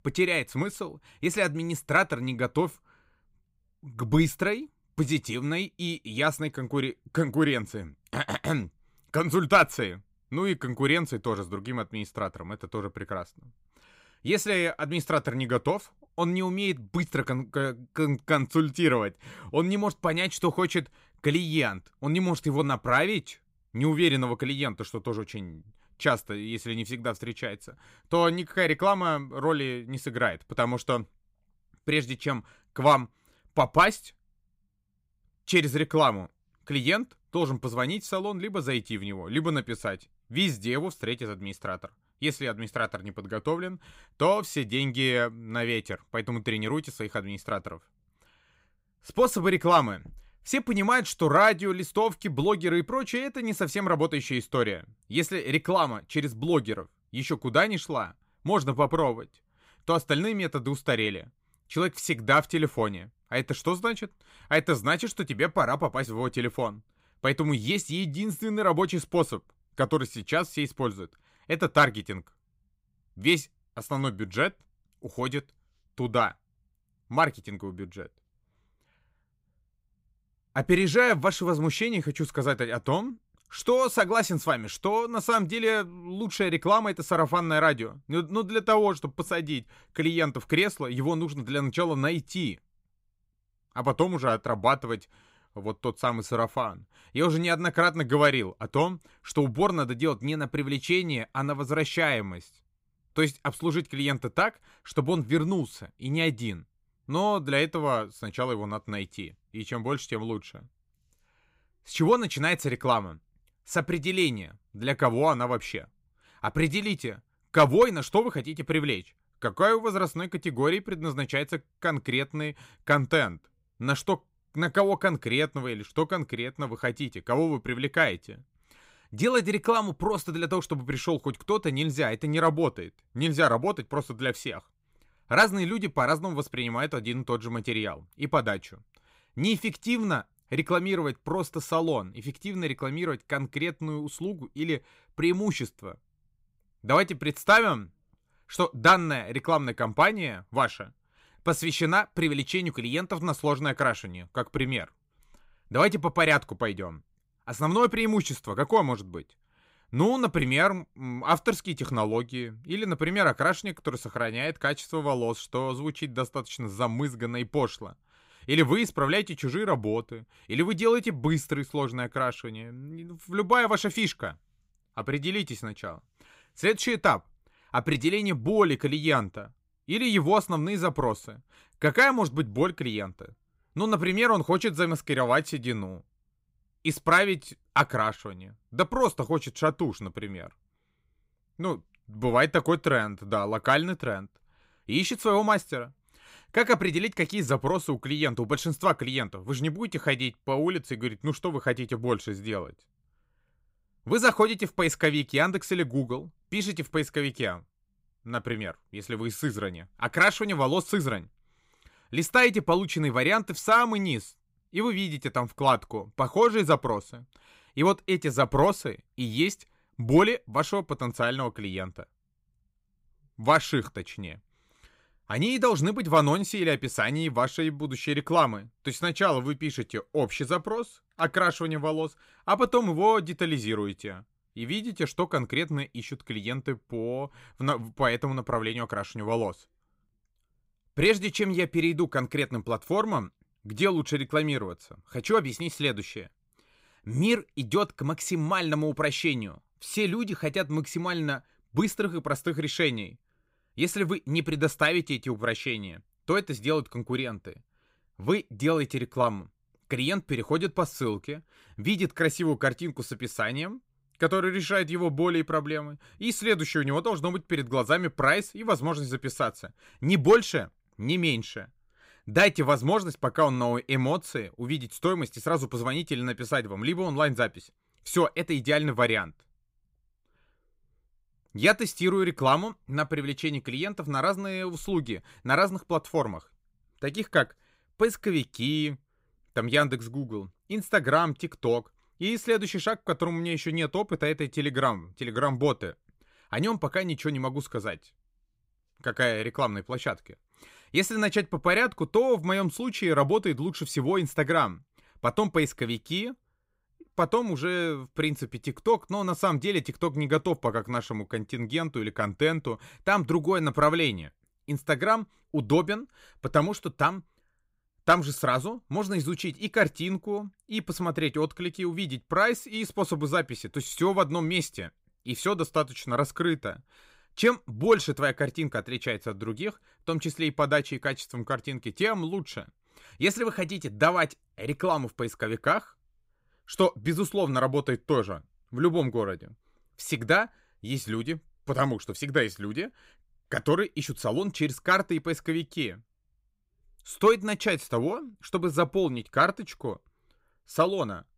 потеряет смысл, если администратор не готов к быстрой позитивной и ясной конкури... конкуренции консультации ну и конкуренции тоже с другим администратором это тоже прекрасно если администратор не готов он не умеет быстро кон- кон- кон- консультировать он не может понять что хочет клиент он не может его направить неуверенного клиента что тоже очень часто если не всегда встречается то никакая реклама роли не сыграет потому что прежде чем к вам попасть Через рекламу клиент должен позвонить в салон, либо зайти в него, либо написать. Везде его встретит администратор. Если администратор не подготовлен, то все деньги на ветер. Поэтому тренируйте своих администраторов. Способы рекламы. Все понимают, что радио, листовки, блогеры и прочее это не совсем работающая история. Если реклама через блогеров еще куда ни шла, можно попробовать. То остальные методы устарели. Человек всегда в телефоне. А это что значит? А это значит, что тебе пора попасть в его телефон. Поэтому есть единственный рабочий способ, который сейчас все используют. Это таргетинг. Весь основной бюджет уходит туда. Маркетинговый бюджет. Опережая ваше возмущение, хочу сказать о том, что согласен с вами, что на самом деле лучшая реклама это сарафанное радио. Но для того, чтобы посадить клиента в кресло, его нужно для начала найти. А потом уже отрабатывать вот тот самый сарафан. Я уже неоднократно говорил о том, что убор надо делать не на привлечение, а на возвращаемость. То есть обслужить клиента так, чтобы он вернулся. И не один. Но для этого сначала его надо найти. И чем больше, тем лучше. С чего начинается реклама? С определения. Для кого она вообще. Определите, кого и на что вы хотите привлечь. Какой у возрастной категории предназначается конкретный контент на что, на кого конкретного или что конкретно вы хотите, кого вы привлекаете. Делать рекламу просто для того, чтобы пришел хоть кто-то, нельзя. Это не работает. Нельзя работать просто для всех. Разные люди по-разному воспринимают один и тот же материал и подачу. Неэффективно рекламировать просто салон. Эффективно рекламировать конкретную услугу или преимущество. Давайте представим, что данная рекламная кампания ваша посвящена привлечению клиентов на сложное окрашивание, как пример. Давайте по порядку пойдем. Основное преимущество какое может быть? Ну, например, авторские технологии. Или, например, окрашник, которое сохраняет качество волос, что звучит достаточно замызганно и пошло. Или вы исправляете чужие работы. Или вы делаете быстрое и сложное окрашивание. В любая ваша фишка. Определитесь сначала. Следующий этап. Определение боли клиента. Или его основные запросы. Какая может быть боль клиента? Ну, например, он хочет замаскировать седину, исправить окрашивание. Да просто хочет шатуш, например. Ну, бывает такой тренд, да, локальный тренд. Ищет своего мастера. Как определить, какие запросы у клиента? У большинства клиентов вы же не будете ходить по улице и говорить, ну что вы хотите больше сделать? Вы заходите в поисковики, Яндекс или Google, пишите в поисковике например, если вы из Сызрани. Окрашивание волос Сызрань. Листаете полученные варианты в самый низ, и вы видите там вкладку «Похожие запросы». И вот эти запросы и есть боли вашего потенциального клиента. Ваших, точнее. Они и должны быть в анонсе или описании вашей будущей рекламы. То есть сначала вы пишете общий запрос, окрашивание волос, а потом его детализируете. И видите, что конкретно ищут клиенты по, по этому направлению окрашивания волос. Прежде чем я перейду к конкретным платформам, где лучше рекламироваться, хочу объяснить следующее. Мир идет к максимальному упрощению. Все люди хотят максимально быстрых и простых решений. Если вы не предоставите эти упрощения, то это сделают конкуренты. Вы делаете рекламу. Клиент переходит по ссылке, видит красивую картинку с описанием который решает его более и проблемы. И следующее у него должно быть перед глазами прайс и возможность записаться. Не больше, не меньше. Дайте возможность, пока он на эмоции, увидеть стоимость и сразу позвонить или написать вам. Либо онлайн запись. Все, это идеальный вариант. Я тестирую рекламу на привлечение клиентов на разные услуги, на разных платформах. Таких как поисковики, там Яндекс, Google, Инстаграм, ТикТок, и следующий шаг, в котором у меня еще нет опыта, это Telegram. Telegram-боты. О нем пока ничего не могу сказать. Какая рекламная площадка. Если начать по порядку, то в моем случае работает лучше всего Инстаграм, Потом поисковики. Потом уже, в принципе, ТикТок, но на самом деле ТикТок не готов пока к нашему контингенту или контенту. Там другое направление. Инстаграм удобен, потому что там там же сразу можно изучить и картинку, и посмотреть отклики, увидеть прайс и способы записи. То есть все в одном месте. И все достаточно раскрыто. Чем больше твоя картинка отличается от других, в том числе и подачей и качеством картинки, тем лучше. Если вы хотите давать рекламу в поисковиках, что безусловно работает тоже в любом городе, всегда есть люди, потому что всегда есть люди, которые ищут салон через карты и поисковики. Стоит начать с того, чтобы заполнить карточку салона